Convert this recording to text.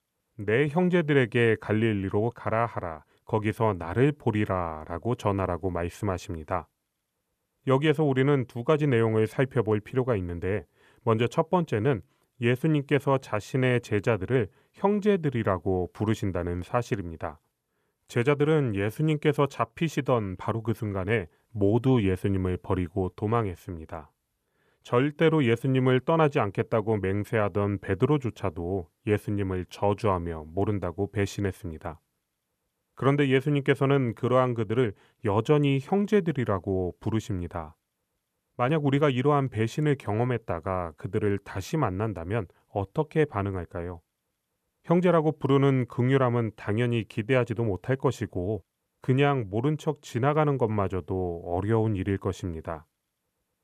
내 형제들에게 갈릴리로 가라 하라 거기서 나를 보리라 라고 전하라고 말씀하십니다. 여기에서 우리는 두 가지 내용을 살펴볼 필요가 있는데 먼저 첫 번째는 예수님께서 자신의 제자들을 형제들이라고 부르신다는 사실입니다. 제자들은 예수님께서 잡히시던 바로 그 순간에 모두 예수님을 버리고 도망했습니다. 절대로 예수님을 떠나지 않겠다고 맹세하던 베드로조차도 예수님을 저주하며 모른다고 배신했습니다. 그런데 예수님께서는 그러한 그들을 여전히 형제들이라고 부르십니다. 만약 우리가 이러한 배신을 경험했다가 그들을 다시 만난다면 어떻게 반응할까요? 형제라고 부르는 극률함은 당연히 기대하지도 못할 것이고, 그냥 모른 척 지나가는 것마저도 어려운 일일 것입니다.